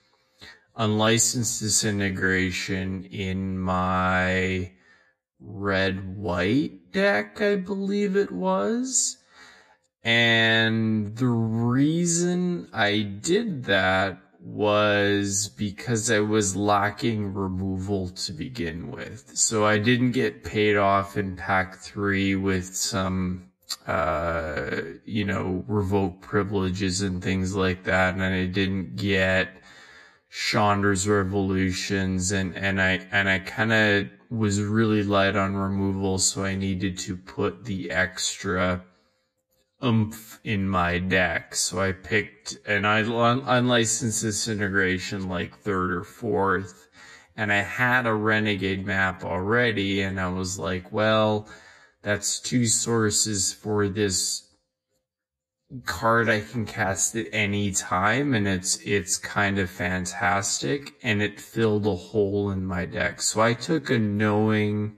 Unlicensed Disintegration in my red white deck, I believe it was. And the reason I did that was because I was lacking removal to begin with. So I didn't get paid off in pack three with some uh, you know, revoke privileges and things like that, and I didn't get Chandra's revolutions and, and I and I kinda was really light on removal, so I needed to put the extra oomph in my deck. So I picked and I un- unlicensed this integration like third or fourth, and I had a renegade map already, and I was like, well, that's two sources for this card I can cast at any time and it's it's kind of fantastic and it filled a hole in my deck. So I took a knowing